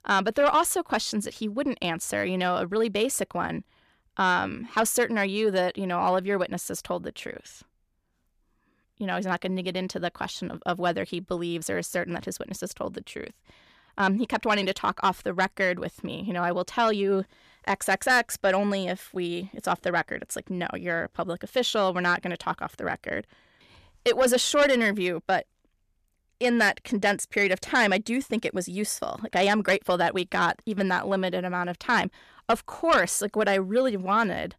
Uh, but there are also questions that he wouldn't answer. You know, a really basic one. Um, how certain are you that, you know, all of your witnesses told the truth? You know, he's not going to get into the question of, of whether he believes or is certain that his witnesses told the truth. Um, he kept wanting to talk off the record with me. You know, I will tell you XXX, but only if we, it's off the record. It's like, no, you're a public official. We're not going to talk off the record. It was a short interview, but in that condensed period of time, I do think it was useful. Like I am grateful that we got even that limited amount of time. Of course, like what I really wanted,